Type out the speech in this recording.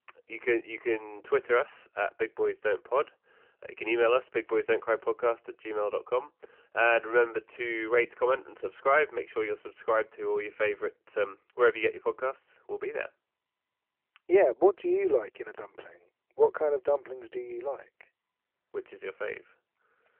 You can you can Twitter us at Big Boys You can email us bigboysdon'tcrypodcast at gmail And remember to rate, comment, and subscribe. Make sure you're subscribed to all your favorite um, wherever you get your podcasts. We'll be there. Yeah, what do you like in a dumpling? What kind of dumplings do you like? Which is your fave?